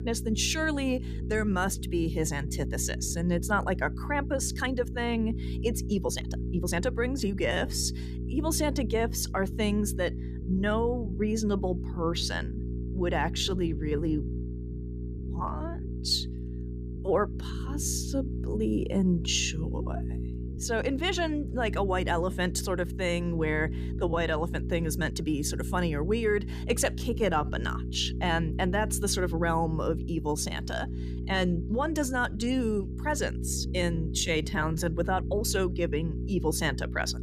then surely there must be his antithesis. And it's not like a Krampus kind of thing, it's evil Santa. Evil Santa brings you gifts. Evil Santa gifts are things that no reasonable person would actually really want or possibly enjoy. So, envision like a white elephant sort of thing where the white elephant thing is meant to be sort of funny or weird, except kick it up a notch. And, and that's the sort of realm of Evil Santa. And one does not do presents in Shay Townsend without also giving Evil Santa